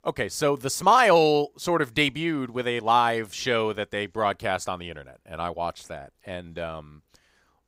Okay, so The Smile sort of debuted with a live show that they broadcast on the internet, and I watched that. And um,